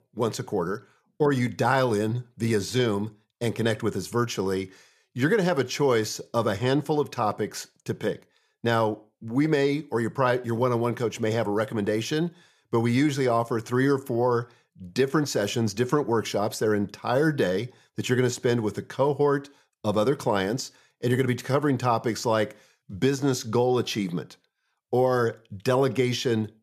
once a quarter or you dial in via Zoom and connect with us virtually, you're going to have a choice of a handful of topics to pick. Now we may or your pri- your one-on-one coach may have a recommendation, but we usually offer three or four different sessions, different workshops their entire day that you're going to spend with a cohort of other clients and you're going to be covering topics like business goal achievement or delegation